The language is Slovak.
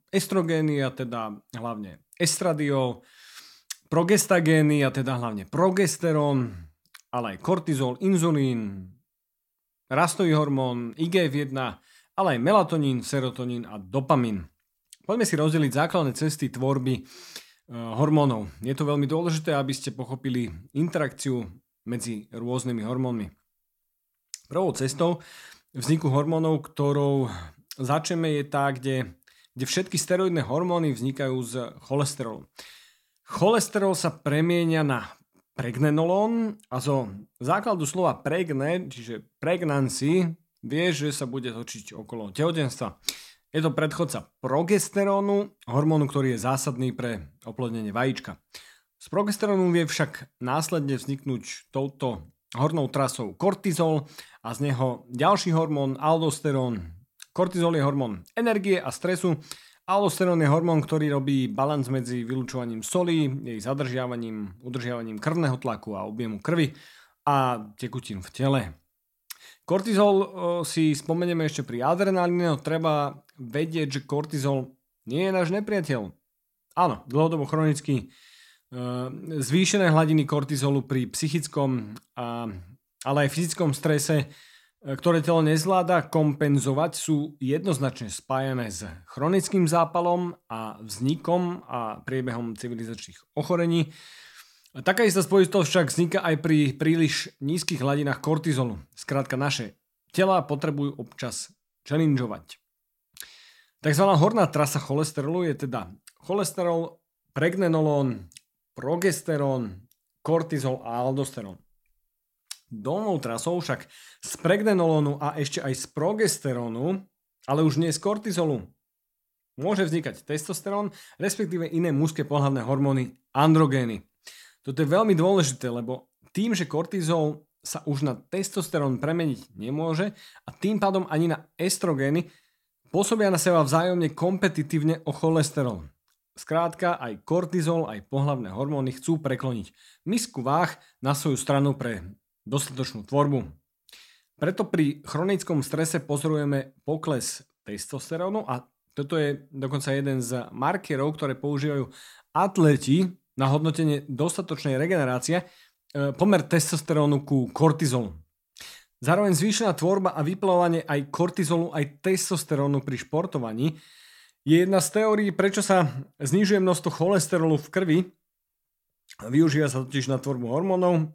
estrogény, a teda hlavne estradiol, progestagény, a teda hlavne progesterón, ale aj kortizol, inzulín, rastový hormón, ig 1 ale aj melatonín, serotonín a dopamin. Poďme si rozdeliť základné cesty tvorby hormónov. Je to veľmi dôležité, aby ste pochopili interakciu medzi rôznymi hormónmi. Prvou cestou vzniku hormónov, ktorou začneme je tá, kde, kde všetky steroidné hormóny vznikajú z cholesterolu. Cholesterol sa premienia na pregnenolón a zo základu slova pregne, čiže pregnancy, vie, že sa bude točiť okolo tehotenstva. Je to predchodca progesterónu, hormónu, ktorý je zásadný pre oplodnenie vajíčka. Z progesterónu vie však následne vzniknúť touto hornou trasou kortizol a z neho ďalší hormón, aldosterón. Kortizol je hormón energie a stresu. Aldosterón je hormón, ktorý robí balans medzi vylúčovaním soli, jej zadržiavaním, udržiavaním krvného tlaku a objemu krvi a tekutím v tele. Kortizol si spomeneme ešte pri no Treba vedieť, že kortizol nie je náš nepriateľ. Áno, dlhodobo chronicky zvýšené hladiny kortizolu pri psychickom a ale aj v fyzickom strese, ktoré telo nezvláda kompenzovať, sú jednoznačne spájené s chronickým zápalom a vznikom a priebehom civilizačných ochorení. Taká istá spojitosť však vzniká aj pri príliš nízkych hladinách kortizolu. Zkrátka, naše tela potrebujú občas challengeovať. Takzvaná horná trasa cholesterolu je teda cholesterol, pregnenolón, progesterón, kortizol a aldosterón dolnou však z pregnenolónu a ešte aj z progesterónu, ale už nie z kortizolu, môže vznikať testosterón, respektíve iné mužské pohlavné hormóny, androgény. Toto je veľmi dôležité, lebo tým, že kortizol sa už na testosterón premeniť nemôže a tým pádom ani na estrogény, pôsobia na seba vzájomne kompetitívne o cholesterol. Skrátka, aj kortizol, aj pohlavné hormóny chcú prekloniť misku váh na svoju stranu pre dostatočnú tvorbu. Preto pri chronickom strese pozorujeme pokles testosterónu a toto je dokonca jeden z markerov, ktoré používajú atleti na hodnotenie dostatočnej regenerácie pomer testosterónu ku kortizolu. Zároveň zvýšená tvorba a vyplávanie aj kortizolu, aj testosterónu pri športovaní je jedna z teórií, prečo sa znižuje množstvo cholesterolu v krvi. Využíva sa totiž na tvorbu hormónov,